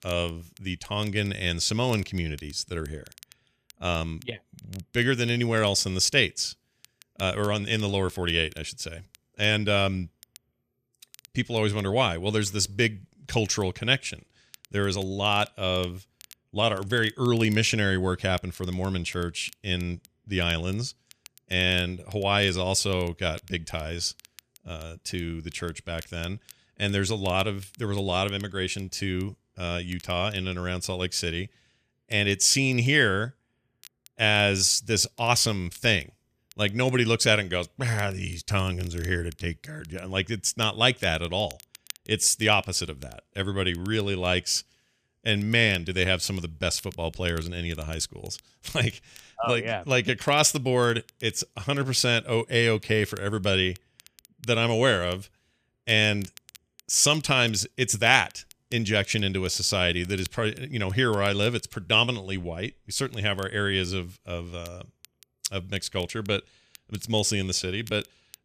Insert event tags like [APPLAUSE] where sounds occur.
of the tongan and samoan communities that are here um yeah Bigger than anywhere else in the states, uh, or on, in the lower forty-eight, I should say. And um, people always wonder why. Well, there's this big cultural connection. There is a lot of a lot of very early missionary work happened for the Mormon Church in the islands, and Hawaii has also got big ties uh, to the church back then. And there's a lot of there was a lot of immigration to uh, Utah in and around Salt Lake City, and it's seen here. As this awesome thing, like nobody looks at it and goes, bah, "These Tongans are here to take care of you." Like it's not like that at all. It's the opposite of that. Everybody really likes, and man, do they have some of the best football players in any of the high schools. [LAUGHS] like, oh, like, yeah. like, across the board, it's hundred percent o- A- okay. for everybody that I'm aware of. And sometimes it's that. Injection into a society that is, you know, here where I live, it's predominantly white. We certainly have our areas of of uh, of mixed culture, but it's mostly in the city. But